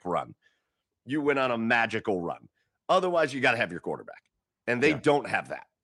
run. You went on a magical run. Otherwise, you got to have your quarterback, and they yeah. don't have that.